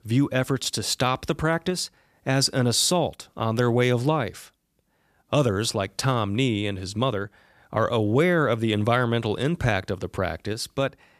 view efforts to stop the practice as an assault on their way of life. Others, like Tom Nee and his mother, are aware of the environmental impact of the practice but